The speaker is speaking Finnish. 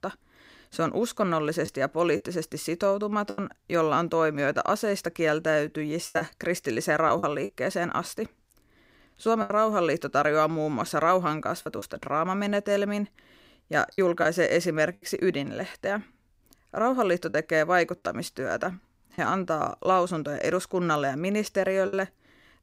Se on uskonnollisesti ja poliittisesti sitoutumaton, jolla on toimijoita aseista kieltäytyjistä kristilliseen rauhanliikkeeseen asti. Suomen Rauhanliitto tarjoaa muun muassa rauhankasvatusta draamamenetelmin ja julkaisee esimerkiksi ydinlehteä. Rauhanliitto tekee vaikuttamistyötä. He antaa lausuntoja eduskunnalle ja ministeriölle,